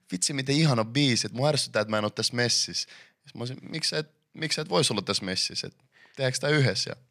vitsi, miten ihana biisi, että mu että mä en ole tässä messissä. Ja mä olisin, miksi sä et, miksi sä et vois olla tässä messissä, että tehdäänkö sitä yhdessä